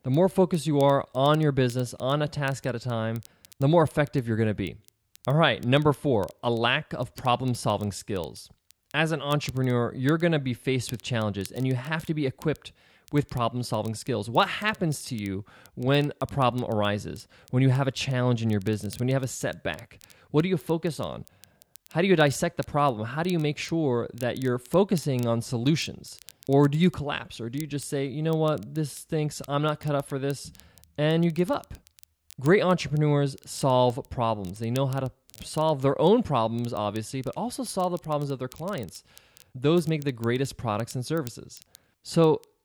The more focused you are on your business, on a task at a time, the more effective you're gonna be. All right, number four, a lack of problem solving skills. As an entrepreneur, you're gonna be faced with challenges, and you have to be equipped with problem solving skills what happens to you when a problem arises when you have a challenge in your business when you have a setback what do you focus on how do you dissect the problem how do you make sure that you're focusing on solutions or do you collapse or do you just say you know what this stinks i'm not cut up for this and you give up great entrepreneurs solve problems they know how to solve their own problems obviously but also solve the problems of their clients those make the greatest products and services so